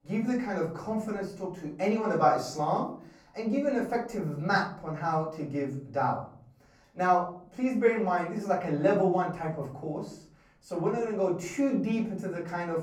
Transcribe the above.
give the kind of confidence to talk to anyone about islam and give an effective map on how to give dawah now please bear in mind this is like a level one type of course so we're not going to go too deep into the kind of